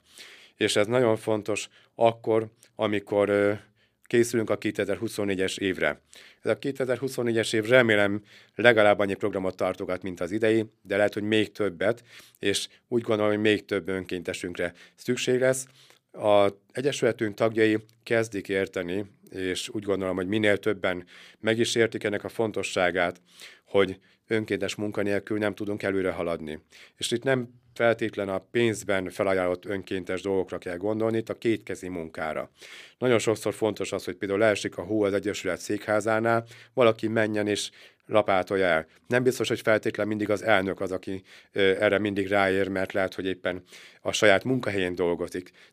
És ez nagyon fontos akkor, amikor ö, Készülünk a 2024-es évre. Ez a 2024-es év remélem legalább annyi programot tartogat, mint az idei, de lehet, hogy még többet, és úgy gondolom, hogy még több önkéntesünkre szükség lesz. A Egyesületünk tagjai kezdik érteni, és úgy gondolom, hogy minél többen meg is értik ennek a fontosságát, hogy önkéntes munka nélkül nem tudunk előre haladni. És itt nem feltétlen a pénzben felajánlott önkéntes dolgokra kell gondolni, a kétkezi munkára. Nagyon sokszor fontos az, hogy például leesik a hó az Egyesület székházánál, valaki menjen és lapátolja el. Nem biztos, hogy feltétlen mindig az elnök az, aki erre mindig ráér, mert lehet, hogy éppen a saját munkahelyén dolgozik.